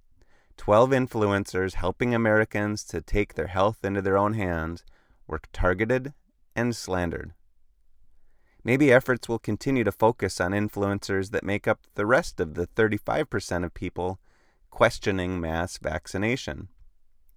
Twelve influencers helping Americans to take their health into their own hands were targeted and slandered. Maybe efforts will continue to focus on influencers that make up the rest of the 35% of people questioning mass vaccination.